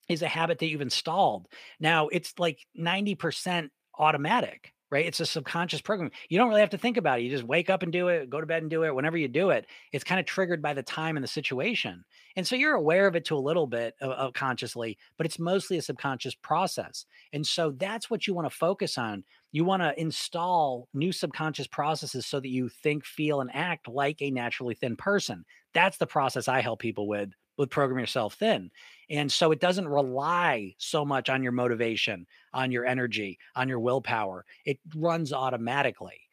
is a habit that you've installed. Now, it's like 90% automatic, right? It's a subconscious program. You don't really have to think about it. You just wake up and do it, go to bed and do it. Whenever you do it, it's kind of triggered by the time and the situation. And so, you're aware of it to a little bit of, of consciously, but it's mostly a subconscious process. And so, that's what you want to focus on. You want to install new subconscious processes so that you think, feel, and act like a naturally thin person. That's the process I help people with, with Program Yourself Thin. And so it doesn't rely so much on your motivation, on your energy, on your willpower. It runs automatically.